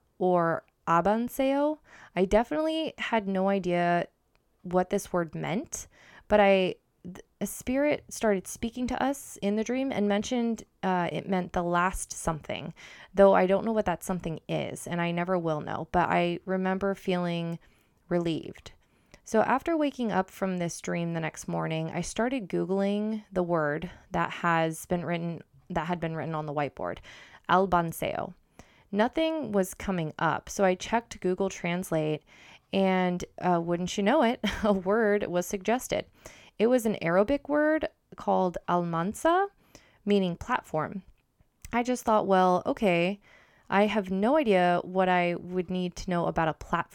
or abanseo. I definitely had no idea what this word meant, but I, a spirit started speaking to us in the dream and mentioned uh, it meant the last something, though I don't know what that something is and I never will know, but I remember feeling relieved. So after waking up from this dream the next morning, I started Googling the word that has been written that had been written on the whiteboard, Albanseo. Nothing was coming up. So I checked Google Translate, and uh, wouldn't you know it, a word was suggested. It was an Arabic word called Almanza, meaning platform. I just thought, well, okay, I have no idea what I would need to know about a